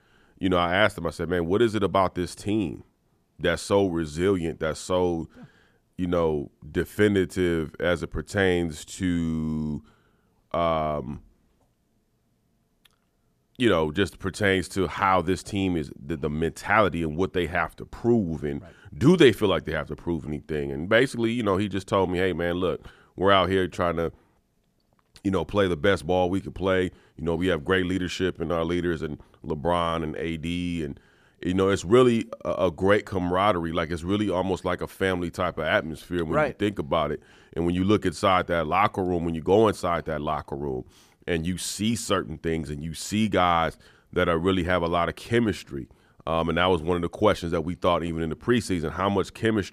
you know i asked him i said man what is it about this team that's so resilient that's so you know definitive as it pertains to um you know just pertains to how this team is the, the mentality and what they have to prove and right. do they feel like they have to prove anything and basically you know he just told me hey man look we're out here trying to you know play the best ball we could play you know we have great leadership in our leaders and lebron and ad and you know it's really a, a great camaraderie like it's really almost like a family type of atmosphere when right. you think about it and when you look inside that locker room when you go inside that locker room and you see certain things, and you see guys that are really have a lot of chemistry. Um, and that was one of the questions that we thought even in the preseason: how much